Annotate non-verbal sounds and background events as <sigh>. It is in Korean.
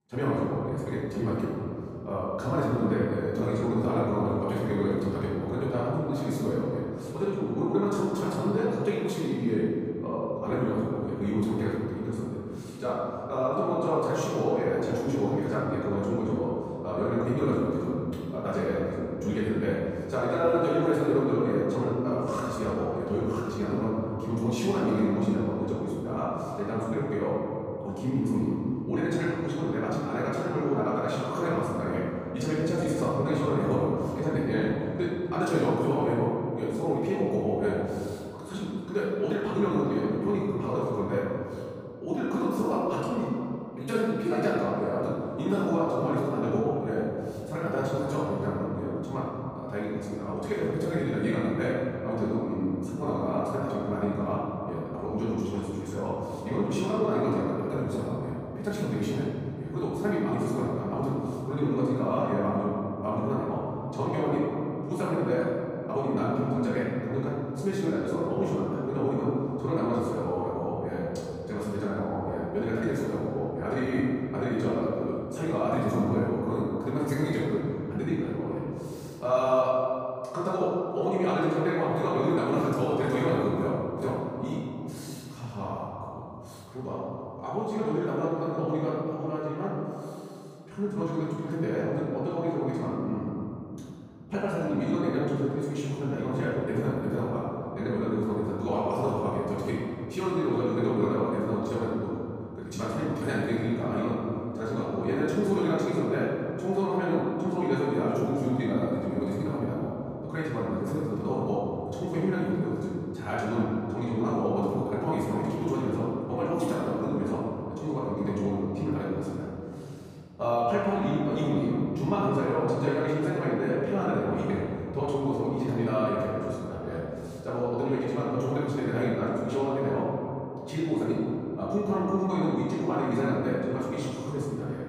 잠이 안 와가지고 예 새벽에 잠이 많이 깨고 어, 간만에 잠들었는데 예, 전화기 잘못 건드서 알람 걸어놔 가지고 갑자기 새벽에 울려 가지고 잠다 깨고 뭐 그런 적다한 번씩은 있을 거예요. 예. 어제도 좀 오늘 오랜만에 참잘 자는데 갑자기 일곱 시2에 예, 어, 알람이 울려 가지고 예, 그 이후로 잠을 깨 가지고 되게 힘들었었는데. 자, 어, 아, 무튼뭐저잘 쉬고 예, 잘 주무시고 하는 게 가장 예, 건강에 좋은 거죠. 어, 여름에는 그게 힘들어 가지고 이제 좀 어, 낮에 이렇게 좀 졸게 되는데 자, 일단은, 저 일부에서는 여러분들, 예, 잠을 어, 확 가시게 하고, 예, 더위를 확 가시게 하는 그런 기분 좋은 시원한 이야기들이 무엇인지 한번 여쭤보고 있습니다. 자, 일단 한번 소개를 해볼게요. 우리 김인섭님. 오래된 차를 바꾸고 싶었는데, 마침 아내가 차를 몰고 나갔다가 시원하게 박았습니다. 예. 이참에 폐차할수 있어서 상당히 시원하네요. <laughs> 라고. 괜찮네. 예. 근데, 앉아쳐야죠. 그죠. 예, 뭐. 예, 서로 이게 피해가 없고 예 사실 근데 어딜 박으면은 예이제 편이 그~ 그~ 박았다 고했으면 그런데 어딜 그래도 서로가 박힌 입장에서는 좀 피해가 있지 않을까 예 아무튼 인사사고가 정말 있어서는 안 되고 예 사람이 안 다친 것 같죠 예 일단은 예 그래도 천만 아, 다행인 것 같습니다 어떻게 해서 해서 폐차 하게 됩니다 이해가 안 가는데 아무튼 음~ 사고가 나거나 사람이 다치거나 그러면 안 되니까 예 앞으로 운전 좀 조심하셨으면 좋겠어요 이거는 좀 시원한 건 아닌 것 같아요 약간 약간 좀 그잖아 렇예 폐차를 시켰는데 그 시원해 예 그래도 사람이 안에 있었을 거 아니야 아무, 아무튼 그런 일이 없는 것 같으니까 예 마음은 좀 마음은 좀 편하네요 전경화님 부부싸움을 했는데 아버님이 남편 등짝에 강력한 스매싱을 날려서 너무 시원합니다 그런데 어머님은 저를 나무라셨어요라고 예 제가 말씀드렸잖아요. 예, 며느리가 딸이 될수 없다고. 예, 아들이 아들이 저그 사위가 아들이 될수 없는 거예요. 그거는 그들만의 생각이죠. 그안된대니까요 예. 아 그렇다고 어머님이 아들 등짝을 때리고 아버지가 며느리를 나무라는 거더 대래 더 이상하죠. 그거는 그죠. 그죠. 이 하하 그 그런가요? 아버지가 며느리를 나무라는 것보다는 그래도 어머니가 나무라지만 편을 들어주는 게더 좋긴 할 텐데 아무튼 어떤 상황인지 잘 모르겠지만 음. 8846님 미루던 냉장고 청소를 했더니 속이 시원합니다 이건 하셔야죠. 냄새 나거든. 냄새 나고 막 냉장고 열었는데 거기서 막 냄새 누가 와, 와서라도 바박이야. 저 특히 시어른들이나 오셔가지고 냉장고 열었다가 막 냄새 나고 지저분하면 또 그렇게 집안 살림은 어떻게 하냐 이제 그 얘기 들으니까 이거는. 잘하신 것 같고 옛날에 청소력이라는 책이 있었는데 청소를 하면은 청소로 인해서 이제 아주 좋은 기운들이나든지뭐 이런 것들이 생긴다고 합니다 뭐더크리에이티브한 그런 생각들도 더 떠오르고 청소의 힘이란 게 있거든요 그래서 지금 잘 정돈 정리 정돈하고 먼지 털고 깔끔하게 있으면 왠지 기분도 좋아지면서 뭔가를 좀 하고 싶잖아요 그런 의미에서 청소가 굉장히 좋은 그런 힘을 발휘하는 것 같습니다. 아 8820님, 줌마 강사예요 진짜 일하기 싫은 센터가 있는데 폐강한다네요. 예. 더 좋은 곳으로 이직합니다. 이렇게 보내주셨습니다. 예. 자, 뭐, 어떤 이유가 있겠지만 더 좋은 데로 가신다니까 다행입니다. 좀 속이 시원하겠네요. 7954님, 아, 쿵쾅, 쿵쿵거리는 윗집 꼬마들이 이사를 갔는데 정말 속이 시원했습니다. 예.